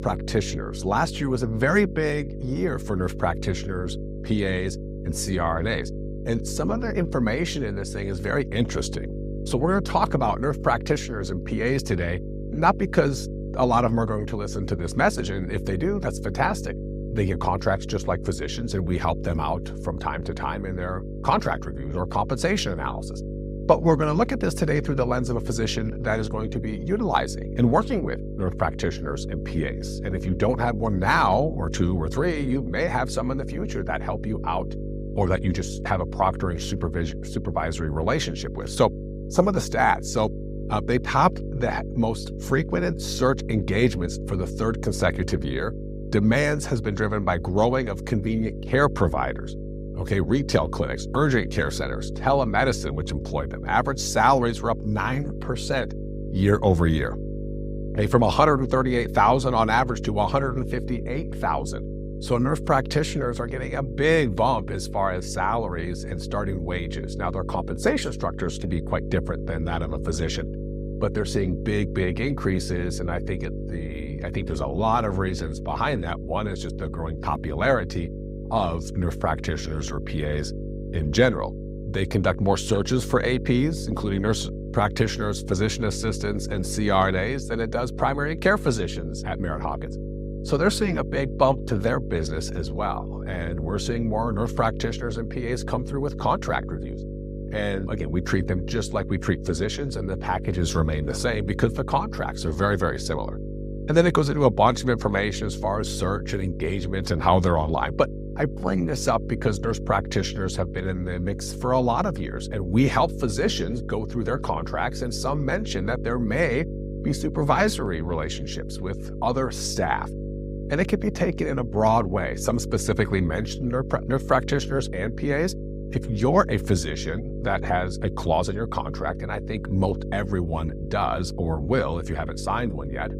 practitioners. Last year was a very big year for nurse practitioners, PAs, and CRNAs and some of the information in this thing is very interesting so we're going to talk about nurse practitioners and pas today not because a lot of them are going to listen to this message and if they do that's fantastic they get contracts just like physicians and we help them out from time to time in their contract reviews or compensation analysis but we're going to look at this today through the lens of a physician that is going to be utilizing and working with nurse practitioners and pas and if you don't have one now or two or three you may have some in the future that help you out or that you just have a proctoring supervision supervisory relationship with so some of the stats so uh, they popped the most frequented search engagements for the third consecutive year demands has been driven by growing of convenient care providers okay retail clinics urgent care centers telemedicine which employed them average salaries were up 9% year over year okay, from 138000 on average to 158000 so nurse practitioners are getting a big bump as far as salaries and starting wages. Now their compensation structures can be quite different than that of a physician, but they're seeing big big increases and I think it the I think there's a lot of reasons behind that. One is just the growing popularity of nurse practitioners or PAs in general. They conduct more searches for APs including nurse practitioners, physician assistants and CRNAs than it does primary care physicians at Merritt Hawkins. So, they're seeing a big bump to their business as well. And we're seeing more nurse practitioners and PAs come through with contract reviews. And again, we treat them just like we treat physicians, and the packages remain the same because the contracts are very, very similar. And then it goes into a bunch of information as far as search and engagement and how they're online. But I bring this up because nurse practitioners have been in the mix for a lot of years, and we help physicians go through their contracts. And some mention that there may be supervisory relationships with other staff. And it can be taken in a broad way. Some specifically mention nurse practitioners and PAs. If you're a physician that has a clause in your contract, and I think most everyone does or will, if you haven't signed one yet,